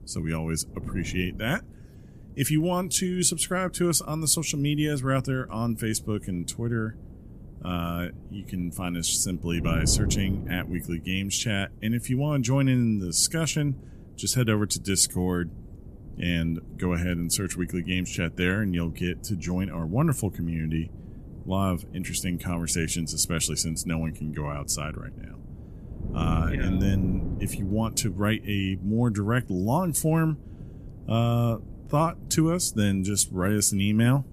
So we always appreciate that if you want to subscribe to us on the social media we're out there on facebook and twitter uh, you can find us simply by searching at weekly games chat and if you want to join in the discussion just head over to discord and go ahead and search weekly games chat there and you'll get to join our wonderful community a lot of interesting conversations especially since no one can go outside right now uh, yeah. and then if you want to write a more direct long form uh, Thought to us, then just write us an email,